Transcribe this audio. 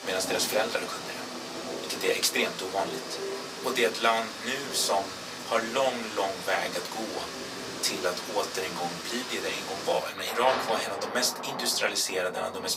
medan deras föräldrar kunde. det, Vilket är extremt ovanligt. Och Det är ett land nu som har lång, lång väg att gå till att återigen bli det det en gång var. Jag menar, Irak var en av de mest industrialiserade, en av de